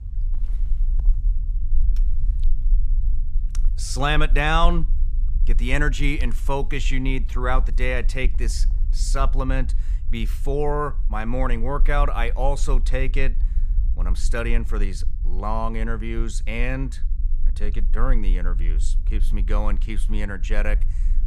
Slam it down, get the energy and focus you need throughout the day. I take this supplement before my morning workout. I also take it. When I'm studying for these long interviews, and I take it during the interviews, keeps me going, keeps me energetic.